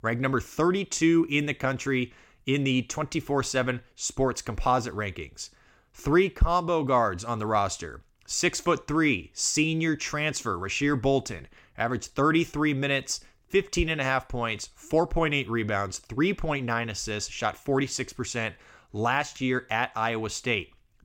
ranked number 32 in the country. In the 24/7 Sports Composite rankings, three combo guards on the roster. Six foot three senior transfer Rashir Bolton averaged 33 minutes, 15 and a half points, 4.8 rebounds, 3.9 assists. Shot 46% last year at Iowa State.